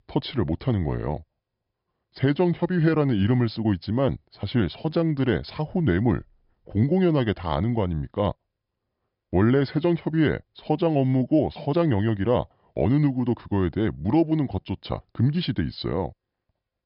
터치를 못하는 거예요. 세정협의회라는 이름을 쓰고 있지만 사실 서장들의 사후뇌물 공공연하게 다 아는 거 아닙니까? 원래 세정협의회 서장업무고 서장영역이라 어느 누구도 그거에 대해 물어보는 것조차 금기시돼 있어요.